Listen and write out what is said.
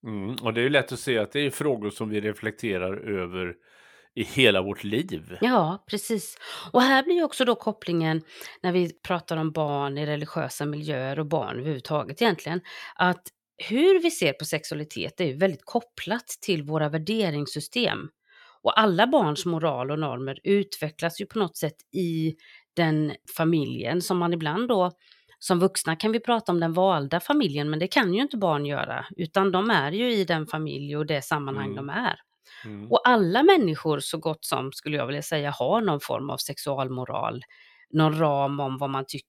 Mm, och det är ju lätt att se att det är frågor som vi reflekterar över i hela vårt liv. Ja, precis. Och här blir också då kopplingen när vi pratar om barn i religiösa miljöer och barn överhuvudtaget egentligen. Att hur vi ser på sexualitet är ju väldigt kopplat till våra värderingssystem. Och alla barns moral och normer utvecklas ju på något sätt i den familjen som man ibland då, som vuxna kan vi prata om den valda familjen, men det kan ju inte barn göra, utan de är ju i den familj och det sammanhang mm. de är. Mm. Och alla människor så gott som, skulle jag vilja säga, har någon form av sexualmoral, någon ram om vad man